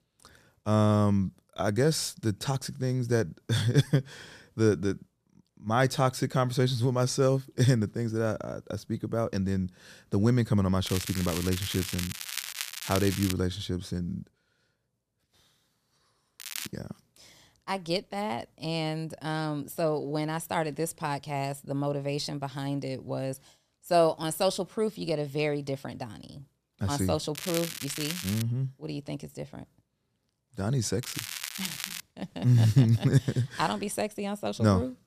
Um, I guess the toxic things that the the. My toxic conversations with myself and the things that I, I speak about and then the women coming on my show speaking about relationships and how they view relationships and yeah. I get that. And um, so when I started this podcast, the motivation behind it was so on social proof, you get a very different Donnie. I on see. social proof, you see? Mm-hmm. What do you think is different? Donnie's sexy. I don't be sexy on social no. proof.